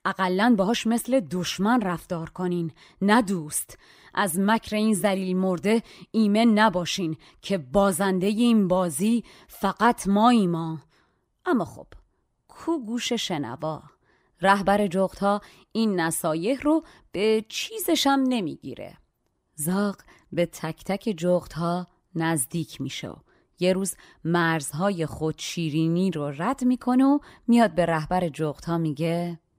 اقلا باهاش مثل دشمن رفتار کنین نه دوست از مکر این زلیل مرده ایمن نباشین که بازنده این بازی فقط ما ایما. اما خب کو گوش شنوا رهبر جغت این نصایح رو به چیزشم نمیگیره زاغ به تک تک جغت نزدیک میشه یه روز مرزهای خود شیرینی رو رد میکنه و میاد به رهبر جغد ها میگه